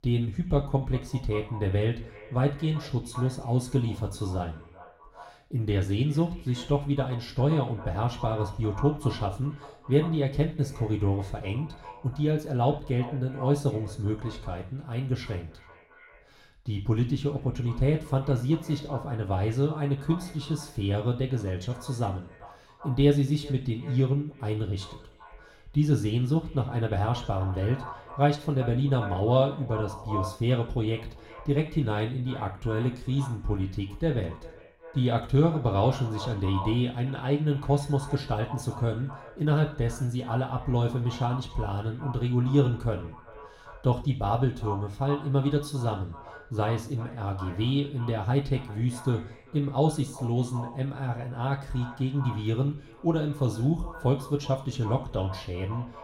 den Hyperkomplexitäten der Welt weitgehend schutzlos ausgeliefert zu sein. In der Sehnsucht, sich doch wieder ein steuer- und beherrschbares Biotop zu schaffen, werden die Erkenntniskorridore verengt und die als erlaubt geltenden Äußerungsmöglichkeiten eingeschränkt. Die politische Opportunität fantasiert sich auf eine Weise eine künstliche Sphäre der Gesellschaft zusammen, in der sie sich mit den ihren einrichtet. Diese Sehnsucht nach einer beherrschbaren Welt reicht von der Berliner Mauer über das Biosphäre-Projekt direkt hinein in die aktuelle Krisenpolitik der Welt. Die Akteure berauschen sich an der Idee, einen eigenen Kosmos gestalten zu können, innerhalb dessen sie alle Abläufe mechanisch planen und regulieren können. Doch die Babeltürme fallen immer wieder zusammen. Sei es im RGW, in der Hightech-Wüste, im aussichtslosen mRNA-Krieg gegen die Viren oder im Versuch, volkswirtschaftliche Lockdown-Schäden